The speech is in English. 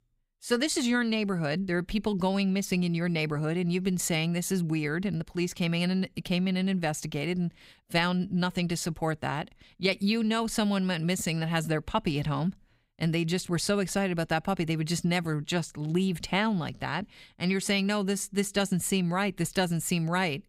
So this is your neighborhood. There are people going missing in your neighborhood, and you've been saying this is weird." And the police came in and came in and investigated and found nothing to support that. Yet you know someone went missing that has their puppy at home and they just were so excited about that puppy they would just never just leave town like that and you're saying no this this doesn't seem right this doesn't seem right